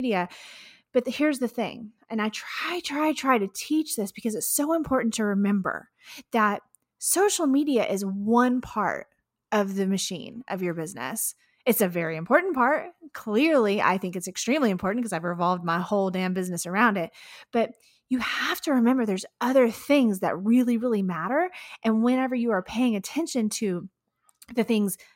but the, here's the thing. And I try, try, try to teach this because it's so important to remember that social media is one part of the machine of your business it's a very important part clearly i think it's extremely important because i've revolved my whole damn business around it but you have to remember there's other things that really really matter and whenever you are paying attention to the things